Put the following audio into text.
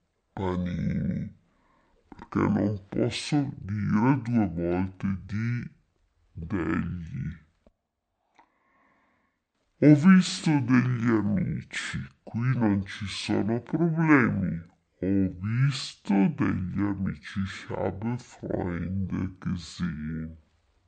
panini, perché non posso dire due volte di, degli. Ho visto degli amici, qui non ci sono problemi. Ho visto degli amici, schabe, freunde, gesehen,